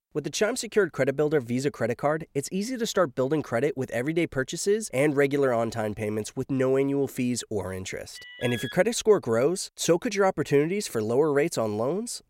With the Chime Secured Credit Builder Visa Credit Card, it's easy to start building credit with everyday purchases and regular on-time payments with no annual fees or interest. And if your credit score grows, so could your opportunities for lower rates on loans,